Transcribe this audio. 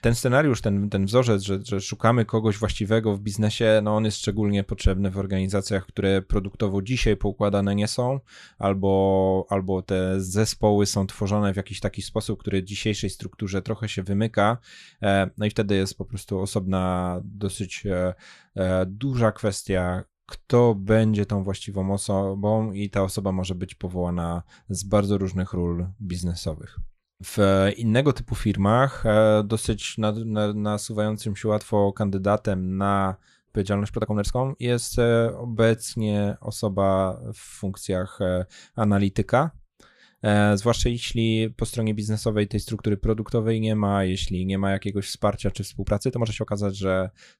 Ten scenariusz, ten, ten wzorzec, że, że szukamy kogoś właściwego w biznesie, no on jest szczególnie potrzebny w organizacjach, które produktowo dzisiaj poukładane nie są albo, albo te Zespoły są tworzone w jakiś taki sposób, który w dzisiejszej strukturze trochę się wymyka. No i wtedy jest po prostu osobna, dosyć e, duża kwestia, kto będzie tą właściwą osobą, i ta osoba może być powołana z bardzo różnych ról biznesowych. W innego typu firmach, dosyć nad, na, nasuwającym się łatwo kandydatem na odpowiedzialność protakomerską jest obecnie osoba w funkcjach analityka. E, zwłaszcza jeśli po stronie biznesowej tej struktury produktowej nie ma, jeśli nie ma jakiegoś wsparcia czy współpracy, to może się okazać, że